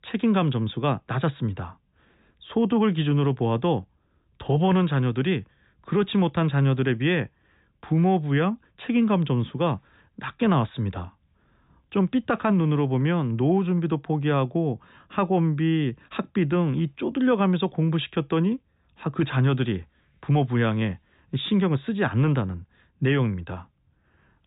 책임감 점수가 낮았습니다. 소득을 기준으로 보아도 더 버는 자녀들이 그렇지 못한 자녀들에 비해 부모 부양 책임감 점수가 낮게 나왔습니다. 좀 삐딱한 눈으로 보면 노후 준비도 포기하고 학원비, 학비 등이 쪼들려가면서 공부시켰더니 그 자녀들이 부모 부양에 신경을 쓰지 않는다는 내용입니다.